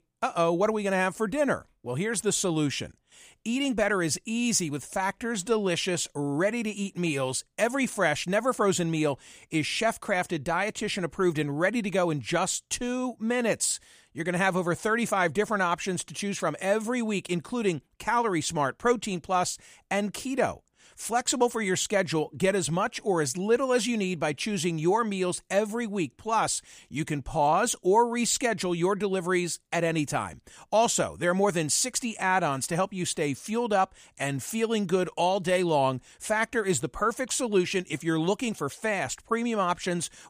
uh oh, what are we going to have for dinner? Well, here's the solution. Eating better is easy with factors, delicious, ready to eat meals. Every fresh, never frozen meal is chef crafted, dietitian approved, and ready to go in just two minutes. You're going to have over 35 different options to choose from every week, including Calorie Smart, Protein Plus, and Keto. Flexible for your schedule, get as much or as little as you need by choosing your meals every week. Plus, you can pause or reschedule your deliveries at any time. Also, there are more than 60 add ons to help you stay fueled up and feeling good all day long. Factor is the perfect solution if you're looking for fast, premium options